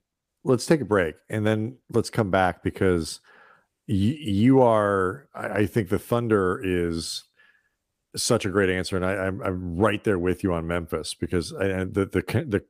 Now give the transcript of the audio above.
let's take a break and then let's come back because y- you are, I-, I think the Thunder is. Such a great answer, and I, I'm, I'm right there with you on Memphis because I, and the, the, the